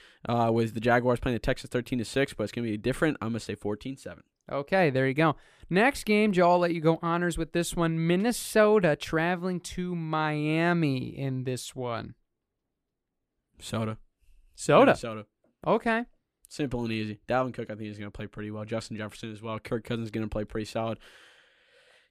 with the jaguars playing the texas 13 to 6 but it's going to be a different i'm going to say 14-7 okay there you go next game Joe, I'll let you go honors with this one minnesota traveling to miami in this one soda soda soda okay Simple and easy. Dalvin Cook, I think is going to play pretty well. Justin Jefferson as well. Kirk Cousins is going to play pretty solid.